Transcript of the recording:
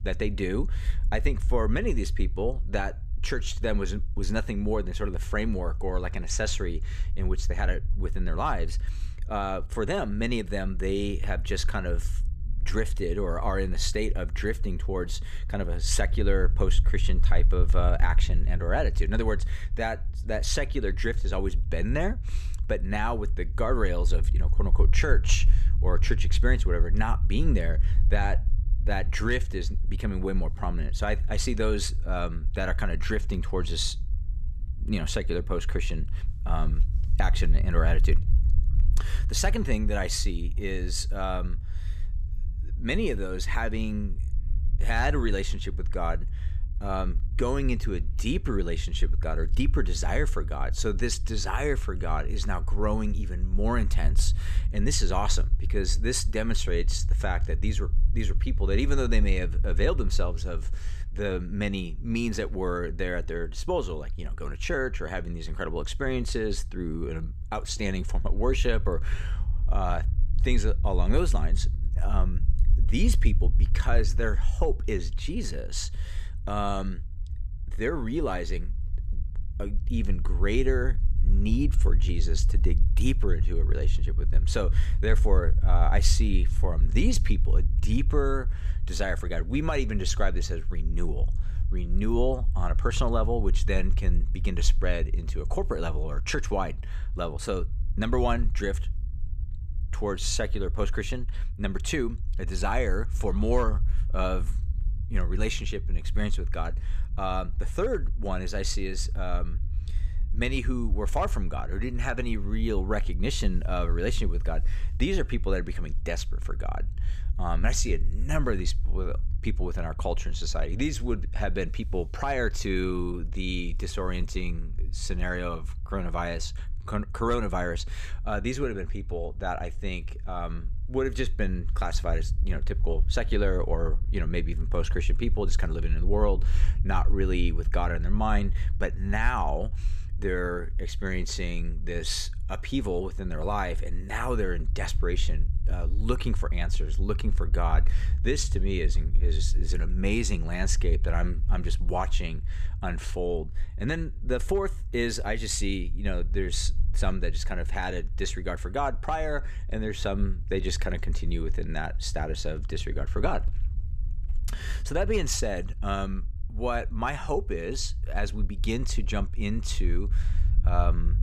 that they do. I think for many of these people, that church to them was was nothing more than sort of the framework or like an accessory in which they had it within their lives. Uh, for them, many of them, they have just kind of. Drifted, or are in the state of drifting towards kind of a secular post-Christian type of uh, action and/or attitude. In other words, that that secular drift has always been there, but now with the guardrails of you know "quote unquote" church or church experience, or whatever, not being there, that that drift is becoming way more prominent. So I, I see those um, that are kind of drifting towards this, you know, secular post-Christian um, action and/or attitude. The second thing that I see is. Um, many of those having had a relationship with God um, going into a deeper relationship with God or deeper desire for God. So this desire for God is now growing even more intense. And this is awesome because this demonstrates the fact that these were, these were people that even though they may have availed themselves of the many means that were there at their disposal, like, you know, going to church or having these incredible experiences through an outstanding form of worship or uh, things along those lines. Um, these people, because their hope is Jesus, um, they're realizing an even greater need for Jesus to dig deeper into a relationship with them. So, therefore, uh, I see from these people a deeper desire for God. We might even describe this as renewal, renewal on a personal level, which then can begin to spread into a corporate level or church wide level. So, number one, drift. Towards secular post-Christian. Number two, a desire for more of you know relationship and experience with God. Um, the third one is I see is um, many who were far from God, who didn't have any real recognition of a relationship with God. These are people that are becoming desperate for God, um, and I see a number of these people within our culture and society. These would have been people prior to the disorienting scenario of coronavirus. Coronavirus, uh, these would have been people that I think um, would have just been classified as you know typical secular or you know maybe even post-Christian people just kind of living in the world, not really with God in their mind. But now they're experiencing this upheaval within their life, and now they're in desperation. Uh, looking for answers, looking for God. This to me is, is is an amazing landscape that I'm I'm just watching unfold. And then the fourth is I just see you know there's some that just kind of had a disregard for God prior, and there's some they just kind of continue within that status of disregard for God. So that being said, um, what my hope is as we begin to jump into um,